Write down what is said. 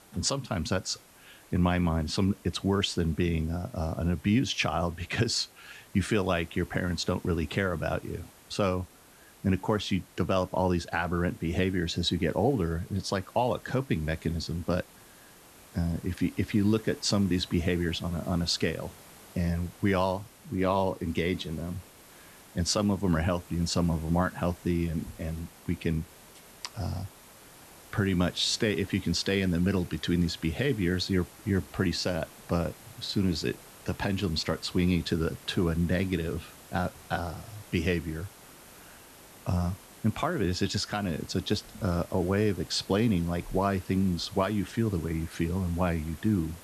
and sometimes that's, in my mind, some it's worse than being a, a, an abused child because you feel like your parents don't really care about you. So, and of course, you develop all these aberrant behaviors as you get older. And it's like all a coping mechanism. But uh, if you if you look at some of these behaviors on a, on a scale, and we all we all engage in them, and some of them are healthy, and some of them aren't healthy, and and we can. Uh, Pretty much stay if you can stay in the middle between these behaviors, you're you're pretty set. But as soon as it the pendulum starts swinging to the to a negative uh, uh, behavior, uh, and part of it is it just kinda, it's a, just kind of it's just a way of explaining like why things why you feel the way you feel and why you do